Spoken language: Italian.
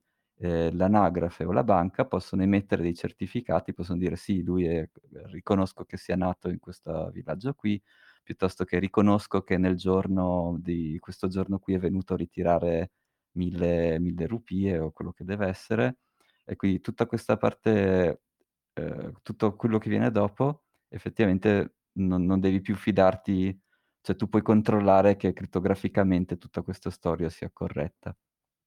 eh, l'anagrafe o la banca possono emettere dei certificati, possono dire: sì, lui è, riconosco che sia nato in questo villaggio qui, piuttosto che riconosco che nel giorno di questo giorno qui è venuto a ritirare. Mille, mille rupie o quello che deve essere e quindi tutta questa parte, eh, tutto quello che viene dopo effettivamente non, non devi più fidarti cioè tu puoi controllare che crittograficamente tutta questa storia sia corretta